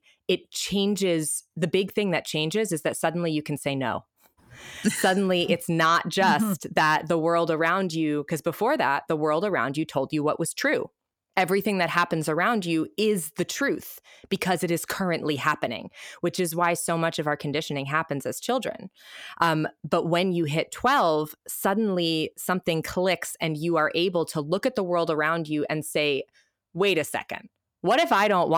it changes. The big thing that changes is that suddenly you can say no. suddenly, it's not just that the world around you, because before that, the world around you told you what was true. Everything that happens around you is the truth because it is currently happening, which is why so much of our conditioning happens as children. Um, but when you hit 12, suddenly something clicks and you are able to look at the world around you and say, wait a second, what if I don't